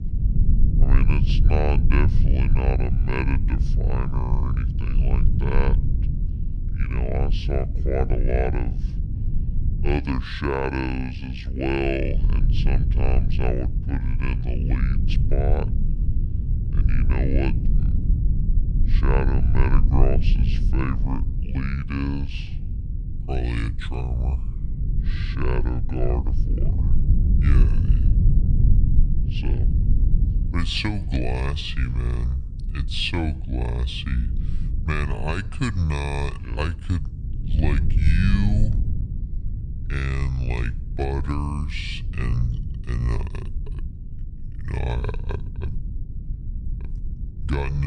I mean, it's not definitely not a meta definer or anything like that. You know, I saw quite a lot of other Shadows as well, and sometimes I would put it in the lead spot. And you know what? Shadow Metagross's favorite lead is? Probably a charmer. Shadow Gardevoir. Yeah, yeah. So, but it's so glassy, man. It's so glassy. Man, I could not, yeah. I could, like you and like Butters, and, and uh, you know, I, I, I've gotten